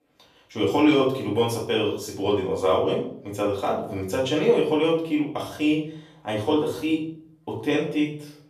שהוא יכול להיות כאילו בוא נספר סיפור על דינוזאורים מצד אחד ומצד שני הוא יכול להיות כאילו הכי היכולת הכי אותנטית